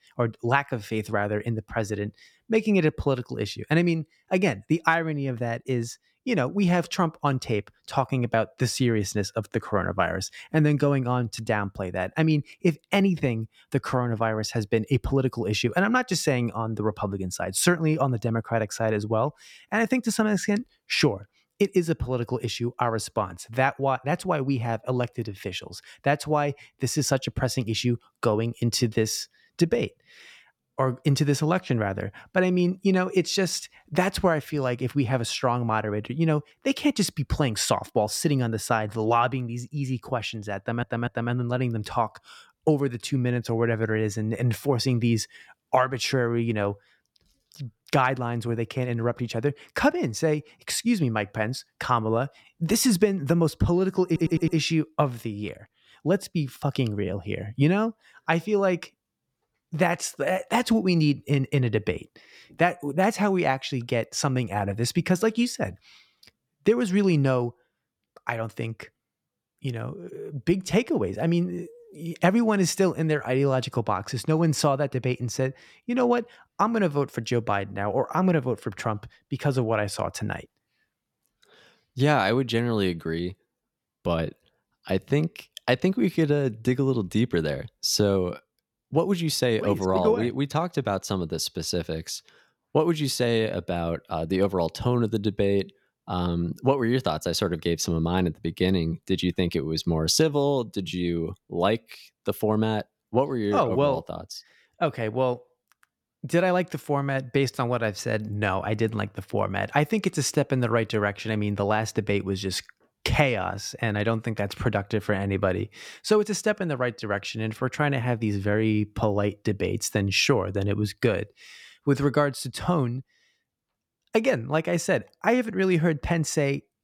or lack of faith rather in the president, making it a political issue. And I mean, again, the irony of that is you know we have trump on tape talking about the seriousness of the coronavirus and then going on to downplay that i mean if anything the coronavirus has been a political issue and i'm not just saying on the republican side certainly on the democratic side as well and i think to some extent sure it is a political issue our response that why, that's why we have elected officials that's why this is such a pressing issue going into this debate or into this election, rather. But I mean, you know, it's just that's where I feel like if we have a strong moderator, you know, they can't just be playing softball, sitting on the side, lobbying these easy questions at them and then letting them talk over the two minutes or whatever it is and enforcing these arbitrary, you know, guidelines where they can't interrupt each other. Come in, say, excuse me, Mike Pence, Kamala, this has been the most political issue of the year. Let's be fucking real here, you know? I feel like that's that's what we need in in a debate that that's how we actually get something out of this because like you said there was really no i don't think you know big takeaways i mean everyone is still in their ideological boxes no one saw that debate and said you know what i'm going to vote for joe biden now or i'm going to vote for trump because of what i saw tonight yeah i would generally agree but i think i think we could uh, dig a little deeper there so what would you say Wait, overall? We, we talked about some of the specifics. What would you say about uh, the overall tone of the debate? Um, what were your thoughts? I sort of gave some of mine at the beginning. Did you think it was more civil? Did you like the format? What were your oh, overall well, thoughts? Okay, well, did I like the format based on what I've said? No, I didn't like the format. I think it's a step in the right direction. I mean, the last debate was just chaos and i don't think that's productive for anybody so it's a step in the right direction and if we're trying to have these very polite debates then sure then it was good with regards to tone again like i said i haven't really heard penn say